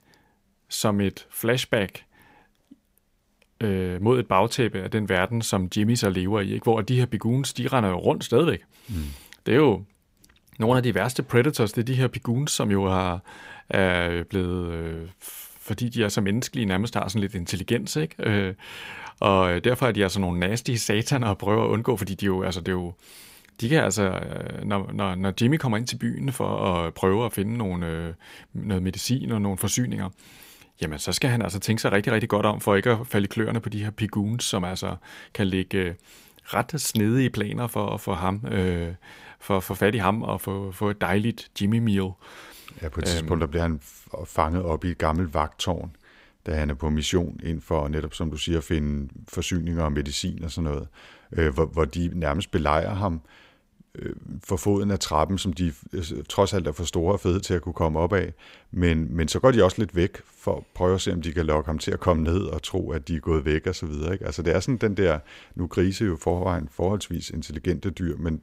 som et flashback øh, mod et bagtæppe af den verden, som Jimmy så lever i, ikke? hvor de her piguen, de render jo rundt stadigvæk. Mm. Det er jo nogle af de værste predators, det er de her piguen, som jo har, er blevet øh, fordi de er så menneskelige, nærmest har sådan lidt intelligens, ikke? Øh, og derfor er de altså nogle nasty sataner og prøver at undgå, fordi de jo, altså det jo, de kan altså, når, når, når Jimmy kommer ind til byen for at prøve at finde nogle, øh, noget medicin og nogle forsyninger, jamen så skal han altså tænke sig rigtig, rigtig godt om for ikke at falde kløerne på de her pigunes, som altså kan ligge ret snede i planer for at få ham, øh, for at fat i ham og få et dejligt Jimmy meal. Ja, på et tidspunkt, æm, der bliver han og fanget op i et gammelt vagtårn, da han er på mission ind for, netop som du siger, at finde forsyninger og medicin og sådan noget, hvor, de nærmest belejer ham for foden af trappen, som de trods alt er for store og fede til at kunne komme op af, men, men, så går de også lidt væk for at prøve at se, om de kan lokke ham til at komme ned og tro, at de er gået væk og så videre. Ikke? Altså det er sådan den der, nu grise jo forvejen forholdsvis intelligente dyr, men,